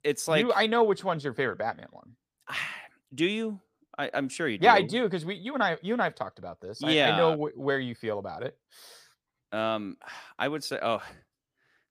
it, it, it's like you, I know which one's your favorite Batman one. Do you? I, I'm sure you. do. Yeah, I do. Because we, you and I, you and I have talked about this. I, yeah. I know wh- where you feel about it. Um, I would say. Oh,